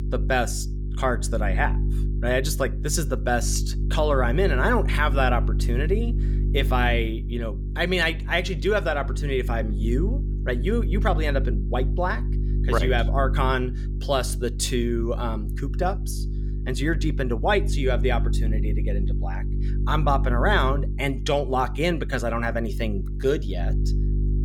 the best cards that i have right i just like this is the best color i'm in and i don't have that opportunity if i you know i mean i, I actually do have that opportunity if i'm you right you you probably end up in white black because right. you have archon plus the two um cooped ups and so you're deep into white so you have the opportunity to get into black i'm bopping around and don't lock in because i don't have anything good yet